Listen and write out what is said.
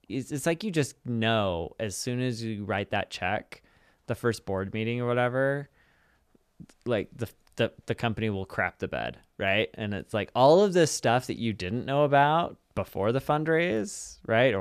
it's, it's like you just know as soon as you write that check the first board meeting or whatever like the the the company will crap the bed, right? And it's like all of this stuff that you didn't know about before the fundraise, right?